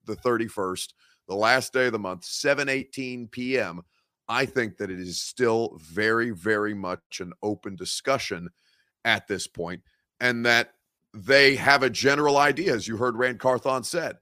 the thirty-first. The last day of the month, seven eighteen PM. I think that it is still very, very much an open discussion at this point, and that they have a general idea, as you heard Rand Carthon said,